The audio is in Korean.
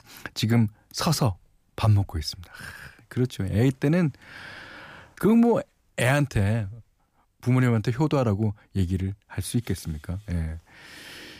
지금 서서 밥 먹고 있습니다 그렇죠 애 때는 그, 뭐, 애한테, 부모님한테 효도하라고 얘기를 할수 있겠습니까? 예.